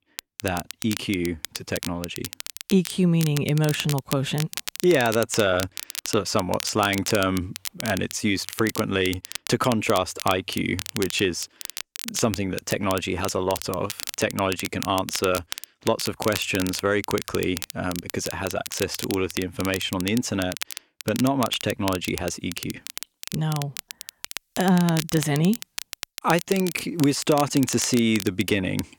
that EQ to technology. EQ meaning emotional quotient. Yeah, that's a sort of somewhat slang term, and it's used frequently to contrast IQ, which is something that technology has a lot of. Technology can answer lots of questions very quickly um, because it has access to all of the information on the internet, but not much technology has EQ. No. Uh, does any? I think we're starting to see the beginning